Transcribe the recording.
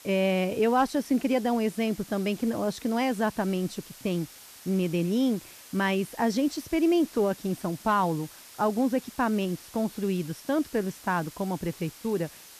É, eu acho assim, queria dar um exemplo também, que eu acho que não é exatamente o que tem em Medellín, mas a gente experimentou aqui em São Paulo alguns equipamentos construídos tanto pelo estado como a prefeitura